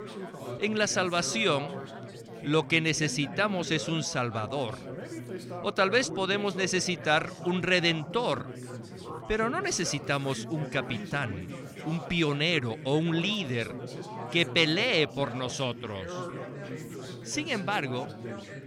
En la salvación, lo que necesitamos es un salvador. O tal vez podemos necesitar un redentor. Pero no necesitamos un capitán, un pionero o un líder que pelee por nosotros. Sin embargo,